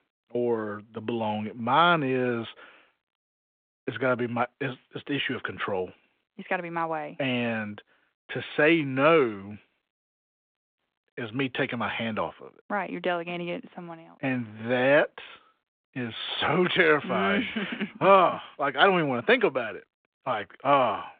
or the belonging. Mine is, it's got to be my, it's, it's the issue of control. It's got to be my way. And to say no is me taking my hand off of it. Right. You're delegating it to someone else. And that is so terrifying. oh, like, I don't even want to think about it. Like ah, oh.